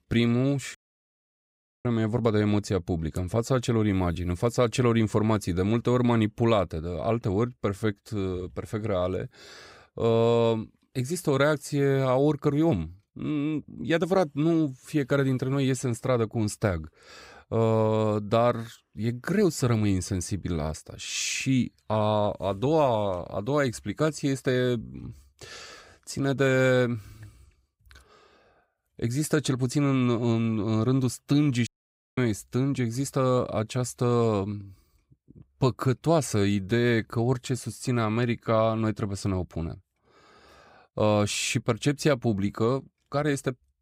Primul, și devreme, e vorba de emoția publică. În fața acelor imagini, în fața acelor informații, de multe ori manipulate, de alte ori perfect, perfect reale, există o reacție a oricărui om. E adevărat, nu fiecare dintre noi iese în stradă cu un stag, dar e greu să rămâi insensibil la asta. Și a, a, doua, a doua explicație este ține de... Există, cel puțin în, în, în rândul stângii extremei stângi, există această păcătoasă idee că orice susține America, noi trebuie să ne opunem. Uh, și percepția publică, care este